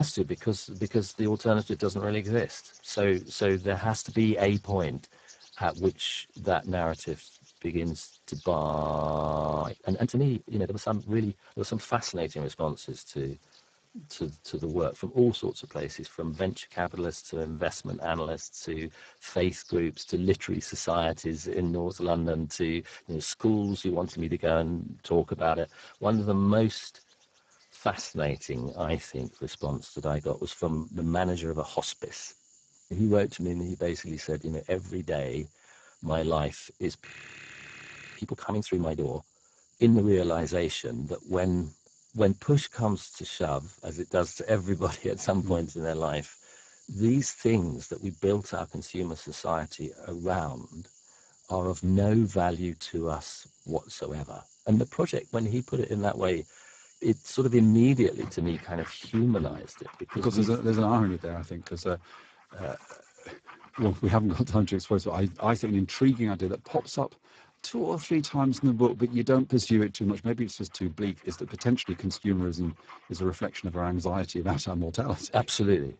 to because because the alternative doesn't really exist so so there has to be a point at which that narrative begins to bite and and to me you know there were some really there were some fascinating responses to to, to the work from all sorts of places, from venture capitalists to investment analysts to faith groups to literary societies in North London to you know, schools who wanted me to go and talk about it. One of the most fascinating, I think, response that I got was from the manager of a hospice. He wrote to me and he basically said, You know, every day my life is people coming through my door in the realization that when when push comes to shove, as it does to everybody at some point in their life, these things that we built our consumer society around are of no value to us whatsoever. And the project, when he put it in that way, it sort of immediately, to me, kind of humanized it. Because, because there's, a, there's an irony there, I think, because uh, uh, well, we haven't got time to explore. So I I think an intriguing idea that pops up. Two or three times in the book but you don't pursue it too much maybe it's just too bleak is that potentially consumerism is a reflection of our anxiety about our mortality absolutely